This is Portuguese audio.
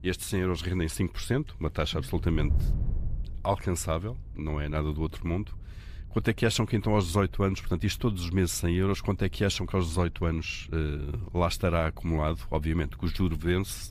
e estes 100 euros rendem 5%, uma taxa absolutamente alcançável, não é nada do outro mundo. Quanto é que acham que, então, aos 18 anos, portanto, isto todos os meses 100 euros, quanto é que acham que aos 18 anos uh, lá estará acumulado? Obviamente que o juro vence